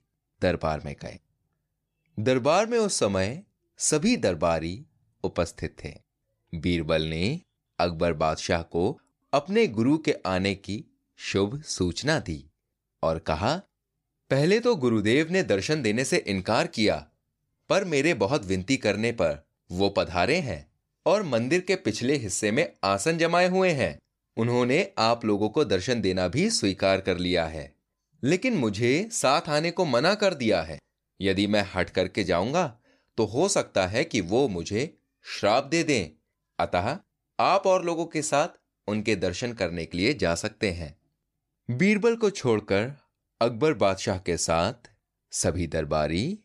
दरबार में गए दरबार में उस समय सभी दरबारी उपस्थित थे बीरबल ने अकबर बादशाह को अपने गुरु के आने की शुभ सूचना दी और कहा पहले तो गुरुदेव ने दर्शन देने से इनकार किया पर मेरे बहुत विनती करने पर वो पधारे हैं और मंदिर के पिछले हिस्से में आसन जमाए हुए हैं उन्होंने आप लोगों को दर्शन देना भी स्वीकार कर लिया है लेकिन मुझे साथ आने को मना कर दिया है यदि मैं हट करके जाऊंगा तो हो सकता है कि वो मुझे श्राप दे दें अतः आप और लोगों के साथ उनके दर्शन करने के लिए जा सकते हैं बीरबल को छोड़कर अकबर बादशाह के साथ सभी दरबारी